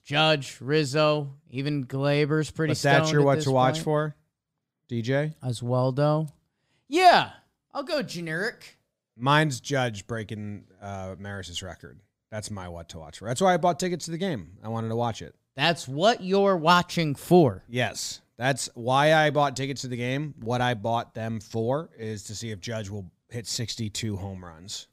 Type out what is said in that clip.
Judge, Rizzo, even Glaber's pretty Was that. Is that your what to watch point? for, DJ? As well, though. Yeah, I'll go generic. Mine's Judge breaking uh, Maris's record. That's my what to watch for. That's why I bought tickets to the game. I wanted to watch it. That's what you're watching for. Yes, that's why I bought tickets to the game. What I bought them for is to see if Judge will hit 62 home runs.